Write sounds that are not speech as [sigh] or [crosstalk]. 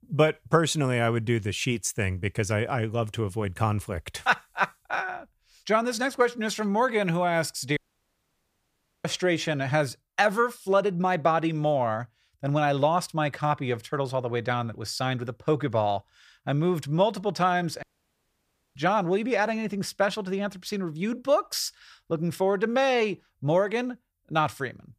But personally I would do the sheets thing because I, I love to avoid conflict. [laughs] John, this next question is from Morgan, who asks, "Dear frustration has ever flooded my body more than when I lost my copy of Turtles All the Way Down that was signed with a Pokeball. I moved multiple times and John, will you be adding anything special to the Anthropocene reviewed books? Looking forward to May, Morgan, not Freeman.